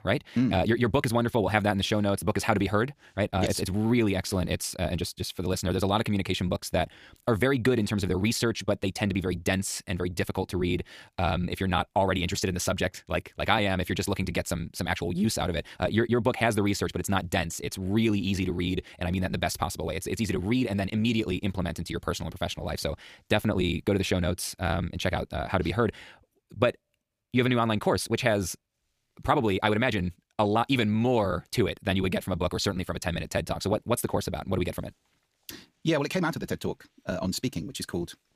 right? Mm. Uh, your your book is wonderful. We'll have that in the show notes. The book is How to Be Heard, right? Uh yes. It's it's really excellent. It's uh, and just just for the listener, there's a lot of communication books that are very good in terms of their research, but they tend to be very dense and very difficult to read. Um, if you're not already interested in the subject, like like I am, if you're just looking to get some some actual use out of it, uh, your your book has the research, but it's not dense. It's really easy to read, and I mean that in the best possible way. It's it's easy to read and then immediately implement into your personal and professional life. So definitely go to the show notes um, and check out uh, how to be heard. But you have a new online course, which has probably I would imagine. A lot, even more to it than you would get from a book, or certainly from a ten-minute TED talk. So, what, what's the course about, and what do we get from it? Yeah, well, it came out of the TED talk uh, on speaking, which is called